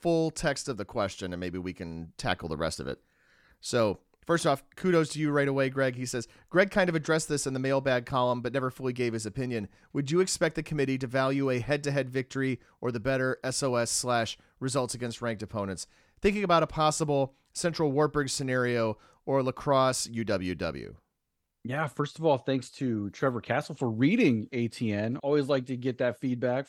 text of the question and maybe we can tackle the rest of it. So first off, kudos to you right away, Greg. He says, Greg kind of addressed this in the mailbag column, but never fully gave his opinion. Would you expect the committee to value a head-to-head victory or the better SOS slash results against ranked opponents? thinking about a possible central Wartburg scenario or lacrosse uwW yeah first of all thanks to Trevor Castle for reading ATn always like to get that feedback